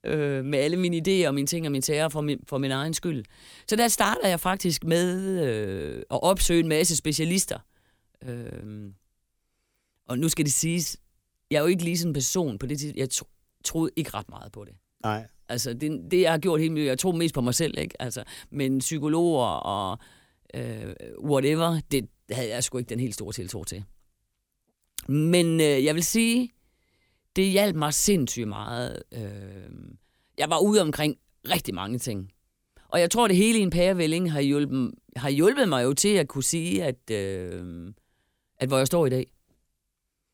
med alle mine idéer og mine ting og mine tærer for min, for min egen skyld. Så der starter jeg faktisk med øh, at opsøge en masse specialister. Øh, og nu skal det siges, jeg er jo ikke lige sådan en person på det tidspunkt. Jeg to, troede ikke ret meget på det. Nej. Altså, det, det jeg har gjort helt min... Jeg tror mest på mig selv, ikke? Altså, men psykologer og øh, whatever, det havde jeg sgu ikke den helt store tro til. Men øh, jeg vil sige det hjalp mig sindssygt meget. Øh, jeg var ude omkring rigtig mange ting. Og jeg tror, det hele i en pærevælling har hjulpet, har hjulpet mig jo til at kunne sige, at, øh, at hvor jeg står i dag.